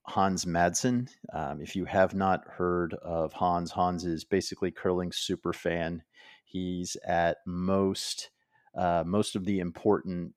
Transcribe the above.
Hans Madsen, um, if you have not heard of hans Hans is basically curling super fan he 's at most uh, most of the important